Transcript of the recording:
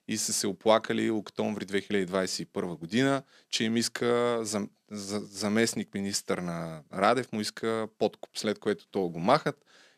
и са се оплакали в октомври 2021 година, че им иска зам, за, заместник министър на Радев, му иска подкуп след което то го махат